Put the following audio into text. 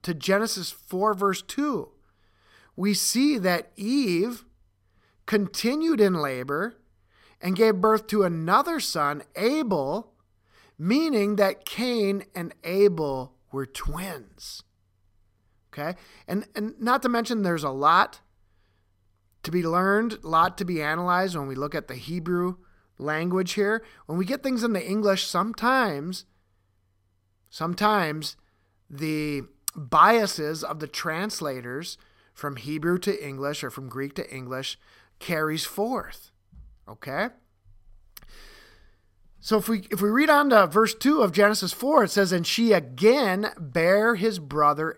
to genesis 4 verse 2 we see that eve continued in labor and gave birth to another son, Abel, meaning that Cain and Abel were twins, okay? And, and not to mention, there's a lot to be learned, lot to be analyzed when we look at the Hebrew language here. When we get things into English, sometimes, sometimes the biases of the translators from Hebrew to English or from Greek to English carries forth. Okay. So if we if we read on to verse 2 of Genesis 4, it says and she again bare his brother